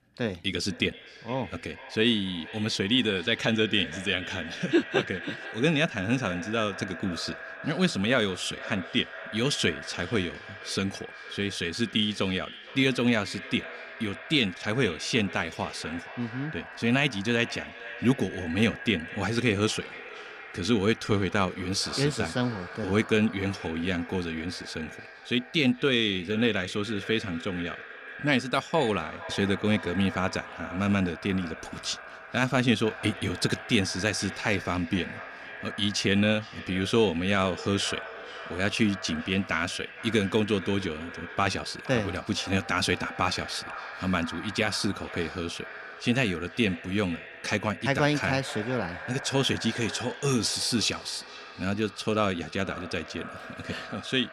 ，对，一个是电。哦、oh.，OK，所以我们水利的在看这电影是这样看的。OK，我跟人家谈，很少人知道这个故事。那为什么要有水和电？有水才会有生活，所以水是第一重要的，第二重要是电。有电才会有现代化生活。嗯哼，对。所以那一集就在讲，如果我没有电，我还是可以喝水嘛。可是我会退回到原始時代原始生活，对，我会跟猿猴一样过着原始生活。所以电对人类来说是非常重要的。那也是到后来，随着工业革命发展，哈，慢慢的电力的普及，大家发现说，哎、欸，有这个电实在是太方便了。以前呢，比如说我们要喝水，我要去井边打水，一个人工作多久呢？就八、是、小时，對了不了不起，要打水打八小时，好满足一家四口可以喝水。现在有了电，不用了，开关一打开，水就来，那个抽水机可以抽二十四小时。然后就抽到雅加达，就再见了。OK，所以